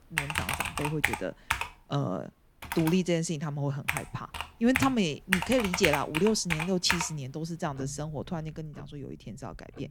年长长辈会觉得，呃，独立这件事情他们会很害怕。因为他们也，你可以理解了，五六十年、六七十年都是这样的生活，突然间跟你讲说有一天要改变